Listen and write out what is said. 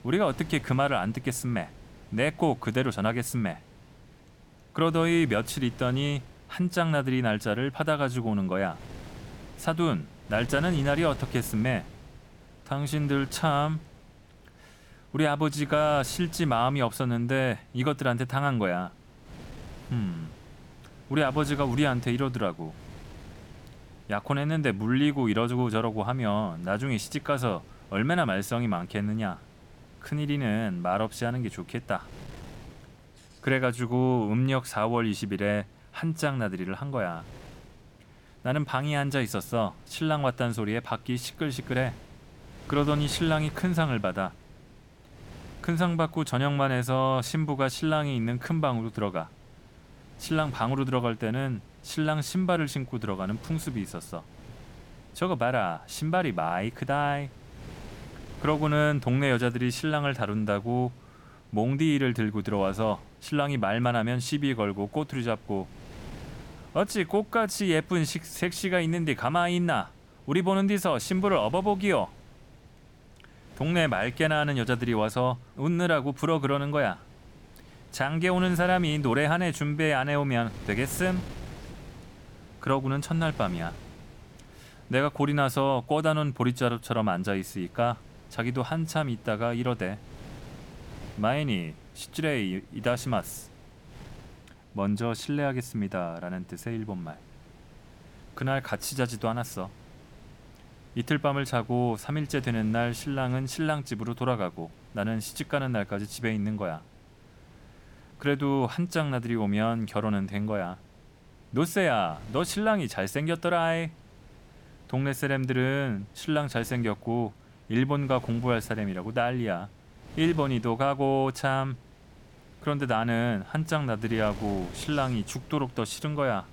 우리가 어떻게 그 말을 안 듣겠음매. 내꼭 그대로 전하겠음에. 그러더니 며칠 있더니 한짝 나들이 날짜를 받아가지고 오는 거야. 사둔, 날짜는 이날이 어떻겠음에? 당신들 참. 우리 아버지가 실지 마음이 없었는데 이것들한테 당한 거야. 흠, 우리 아버지가 우리한테 이러더라고. 약혼했는데 물리고 이러고 저러고 하면 나중에 시집가서 얼마나 말썽이 많겠느냐. 큰일이는 말없이 하는 게 좋겠다. 그래가지고 음력 4월 20일에 한짝 나들이를 한 거야. 나는 방에 앉아 있었어. 신랑 왔단 소리에 밖이 시끌시끌해. 그러더니 신랑이 큰 상을 받아. 큰상 받고 저녁만 해서 신부가 신랑이 있는 큰 방으로 들어가. 신랑 방으로 들어갈 때는 신랑 신발을 신고 들어가는 풍습이 있었어. 저거 봐라 신발이 마이 크다이. 그러고는 동네 여자들이 신랑을 다룬다고 몽디이를 들고 들어와서 신랑이 말만 하면 시비 걸고 꼬투리 잡고 어찌 꽃같이 예쁜 색시가 있는데 가만히 있나. 우리 보는데서 신부를 업어보기요. 동네 맑게나 하는 여자들이 와서 웃느라고 부러 그러는 거야. 장게 오는 사람이 노래한네 준비 안 해오면 되겠음. 그러고는 첫날 밤이야. 내가 골이 나서 꼬다놓은 보릿자루처럼 앉아있으니까 자기도 한참 있다가 이러대. 마이니 시쯔레이 이다시마스 먼저 실례하겠습니다. 라는 뜻의 일본 말. 그날 같이 자지도 않았어. 이틀 밤을 자고 3일째 되는 날 신랑은 신랑 집으로 돌아가고 나는 시집 가는 날까지 집에 있는 거야. 그래도 한짝 나들이 오면 결혼은 된 거야. 노세야 너 신랑이 잘생겼더라이. 동네 세렘들은 신랑 잘생겼고 일본과 공부할 사람이라고 난리야. 일본이도 가고 참. 그런데 나는 한짝 나들이하고 신랑이 죽도록 더 싫은 거야.